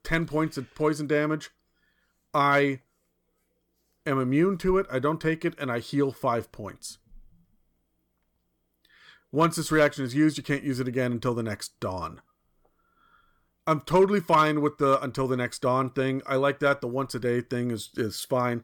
10 points of poison damage, I am immune to it, I don't take it and I heal 5 points. Once this reaction is used, you can't use it again until the next dawn. I'm totally fine with the until the next dawn thing. I like that. The once a day thing is, is fine.